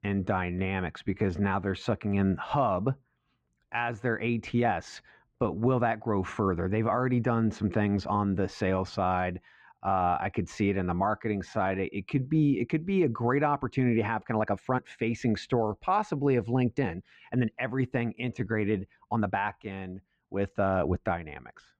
and Dynamics, because now they're sucking in Hub as their ATS. But will that grow further? They've already done some things on the sales side. Uh, I could see it in the marketing side. It, it could be. It could be a great opportunity to have kind of like a front-facing store, possibly of LinkedIn, and then everything integrated on the back end with uh, with dynamics.